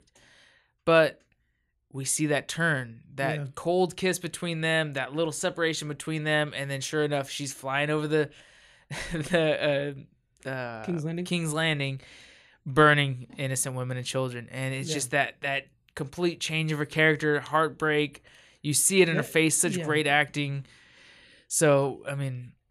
But we see that turn, that yeah. cold kiss between them, that little separation between them, and then sure enough, she's flying over the. the uh, uh King's, Landing. Kings Landing burning innocent women and children and it's yeah. just that that complete change of her character heartbreak you see it in yeah. her face such yeah. great acting so i mean